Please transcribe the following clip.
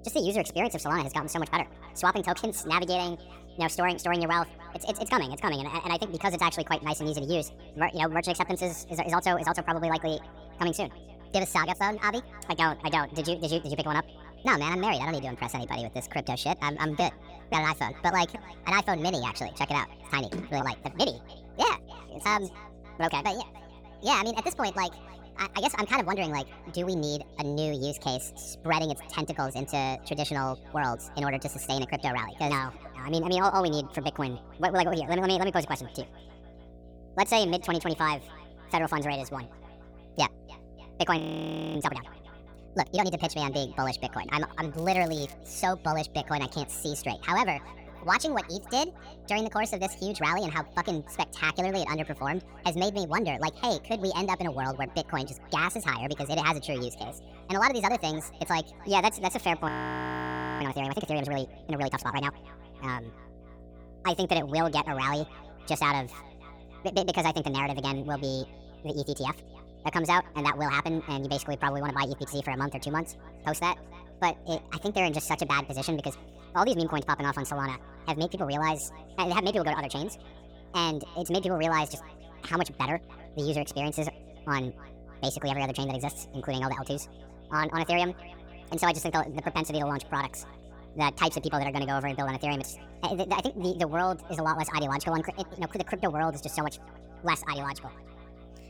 just the user experience of Solana has gotten so much better. Swapping tokens, navigating, you know, storing storing your wealth. It's it's, it's coming. It's coming. And and I think because it's actually quite nice and easy to use. Mer, you know, merchant acceptance is is also is also probably likely coming soon. Do you have a Saga phone, Avi? I don't. I don't. Did you did you did you pick one up? No, man. I'm married. I don't need to impress anybody with this crypto shit. I'm I'm good. Got an iPhone, but like an iPhone Mini, actually. Check it out. It's tiny. It's really well, light. The Mini. Yeah. It's um nuts. But okay. But yeah. Yeah. I mean, at this point, like, I, I guess I'm kind of wondering, like. Do we need a new use case spreading its tentacles into traditional worlds in order to sustain a crypto rally? No. No. I mean, I mean all, all we need for Bitcoin. What like over what here? Let me let me let me pose a question to you. Let's say in mid-2025, federal funds rate is one. Yeah. Bitcoin's up or down. Look, you don't need to pitch me on being bullish Bitcoin. I'm I'm literally so bullish Bitcoin, I can't see straight. However, watching what ETH did during the course of this huge rally and how fucking spectacularly it underperformed has made me wonder like, hey, could we end up in a world where Bitcoin just gases higher because it has a true use case? And a lot of these other things, it's like Yeah, that's that's a fair point on Ethereum. I think Ethereum is really in a really tough spot right now. Um I think that it will get a rally just out of b- because I think the narrative again will be the ETH ETF that comes out and that will happen. And you basically probably want to buy ETH BTC for a month or two months post that. But it, I think they're in just such a bad position because all these meme coins popping off on Solana have made people realize they have made people go to other chains and it's made people realize just how much better the user experiences on basically every other chain that exists, including all the L2s on, on ethereum. And so I just think the, the propensity to launch products, the types of people that are going to go over and build on ethereum it's just, I, the, the, I think the the world is a lot less ideological on it, you know the crypto world is just so much less ideological.